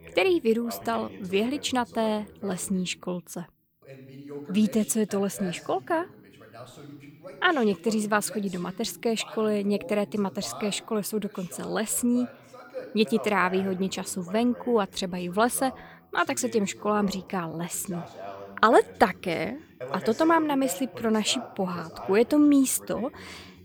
který vyrůstal v jehličnaté lesní školce. Víte, co je to lesní školka? Ano, někteří z vás chodí do mateřské školy, některé ty mateřské školy jsou dokonce lesní, Děti tráví hodně času venku a třeba i v lese, a tak se těm školám říká lesní. Ale také, a toto mám na mysli pro naši pohádku, je to místo,